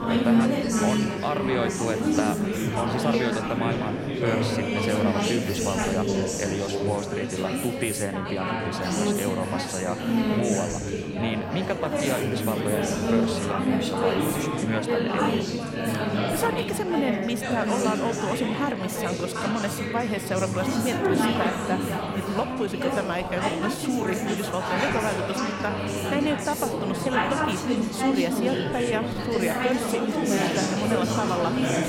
tähän on arvioitu että on siis arvioitu että maailman pörssit ne seuraavat yhdysvaltoja eli jos wall streetilla tutisee niin pian tutisee myös euroopassa ja muualla niin minkä takia yhdysvaltojen pörssillä on niin iso vaikutus myös tänne eurooppaan se on ehkä semmoinen, mistä ollaan oltu osin harmissaan, koska monessa vaiheessa eurooppalaiset on miettinyt sitä, että loppuisiko tämä ikään kuin suuri Yhdysvaltojen vetovaikutus, mutta näin ei ole tapahtunut. Siellä toki suuria sijoittajia, suuria pörssiyhtiöitä ja monella tavalla